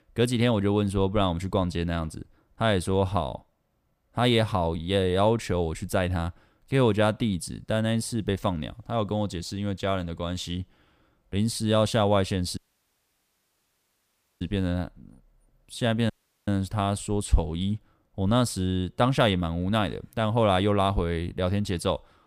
隔几天我就问说，不然我们去逛街那样子。他也说好，他也好，也要求我去载他，给我家地址。但那一次被放鸟，他有跟我解释，因为家人的关系，临时要下外线市，变成现在变成他说丑衣。我那时当下也蛮无奈的，但后来又拉回聊天节奏